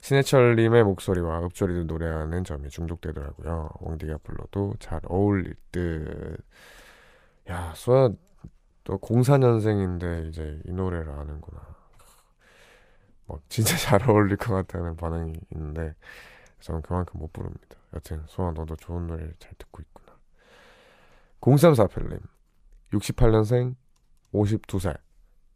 신해철님의 목소리와 읍조리도 노래하는 점이 중독되더라고요. 웡디가 불러도 잘 어울릴 듯. 야 소아 또 04년생인데 이제 이 노래를 아는구나. 뭐, 진짜 잘 어울릴 것 같다는 반응이 있는데 저는 그만큼 못 부릅니다. 여튼 소아 너도 좋은 노래를 잘 듣고 있구나. 0348님 68년생 52살.